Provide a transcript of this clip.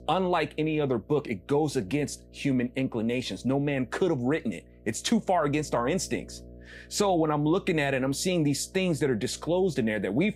unlike any other book. It goes against human inclinations. No man could have written it. It's too far against our instincts. So, when I'm looking at it and I'm seeing these things that are disclosed in there that we